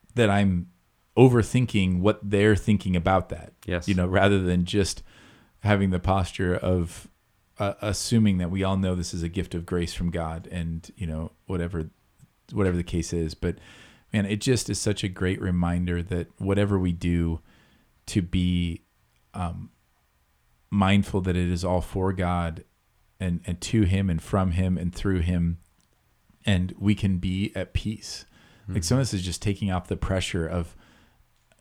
that I'm. Overthinking what they're thinking about that, yes, you know, rather than just having the posture of uh, assuming that we all know this is a gift of grace from God, and you know, whatever, whatever the case is. But man, it just is such a great reminder that whatever we do, to be um, mindful that it is all for God, and and to Him, and from Him, and through Him, and we can be at peace. Mm-hmm. Like some of this is just taking off the pressure of.